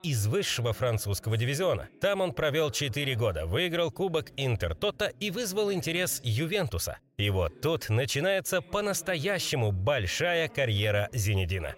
из высшего французского дивизиона. Там он провел 4 года, выиграл кубок Интертота и вызвал интерес Ювентуса. И вот тут начинается по-настоящему большая карьера Зинедина.